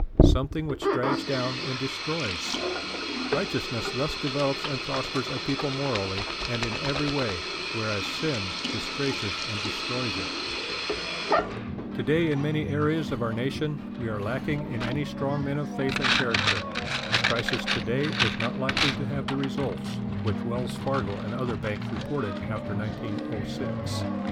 something which drags down and destroys Righteousness thus develops and prospers a people morally and in every way whereas sin disgraces and destroys it Today in many areas of our nation we are lacking in any strong men of faith and character. A crisis today is not likely to have the results which Wells Fargo and other banks reported after nineteen o six.